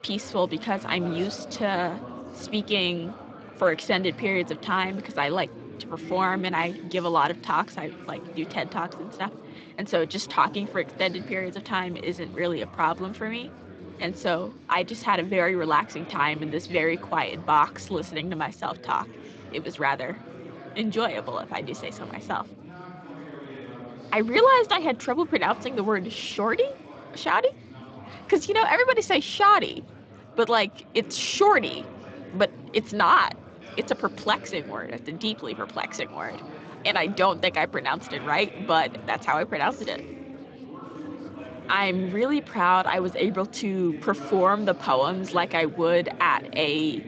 peaceful because I'm used to speaking for extended periods of time because I like. To perform and I give a lot of talks. I like do TED talks and stuff. And so just talking for extended periods of time isn't really a problem for me. And so I just had a very relaxing time in this very quiet box listening to myself talk. It was rather enjoyable, if I do say so myself. I realized I had trouble pronouncing the word shorty. Shoddy? Because you know, everybody says shoddy, but like it's shorty, but it's not. It's a perplexing word. It's a deeply perplexing word. And I don't think I pronounced it right, but that's how I pronounced it. I'm really proud I was able to perform the poems like I would at a.